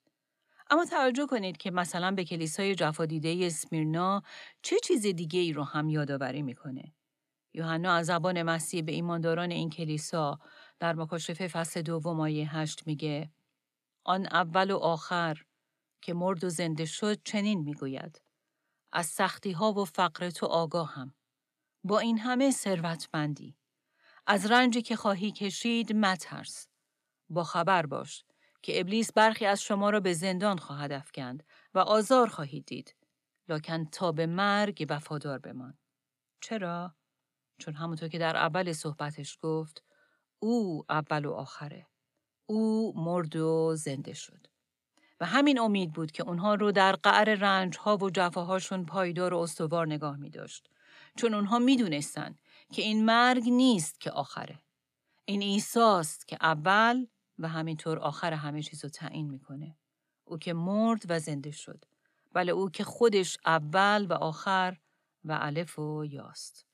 اما توجه کنید که مثلا به کلیسای جفا دیده اسمیرنا چه چی چیز دیگه ای رو هم یادآوری میکنه؟ یوحنا از زبان مسیح به ایمانداران این کلیسا در مکاشفه فصل دوم آیه هشت میگه آن اول و آخر که مرد و زنده شد چنین میگوید از سختی ها و فقر تو آگاه هم با این همه ثروتمندی از رنجی که خواهی کشید مترس با خبر باش که ابلیس برخی از شما را به زندان خواهد افکند و آزار خواهید دید. لکن تا به مرگ وفادار بمان. چرا؟ چون همونطور که در اول صحبتش گفت او اول و آخره. او مرد و زنده شد. و همین امید بود که اونها رو در قعر رنج ها و جفاهاشون پایدار و استوار نگاه می داشت. چون اونها می که این مرگ نیست که آخره. این ایساست که اول و همینطور آخر همه چیز رو تعیین میکنه. او که مرد و زنده شد. ولی بله او که خودش اول و آخر و الف و یاست.